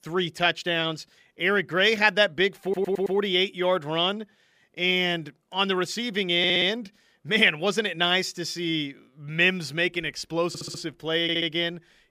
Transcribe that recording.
three touchdowns. Eric Gray had that big 48-yard run. And on the receiving end, man, wasn't it nice to see Mims make an explosive play again?